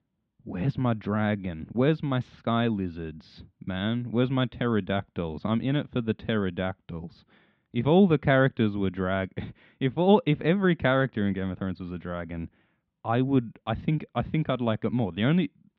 Where's my dragon? Where's my sky lizards, man? Where's my pterodactyls? I'm in it for the pterodactyls. If all the characters were drag, if all, if every character in Game of Thrones was a dragon, I would. I think. I think I'd like it more. The only